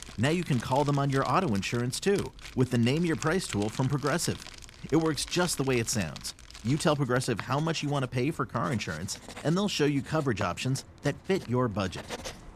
now you can call them on your auto insurance too with the name your price tool from progressive it works just the way it sounds you tell Progressive how much you want to pay for car insurance, and they'll show you coverage options that fit your budget.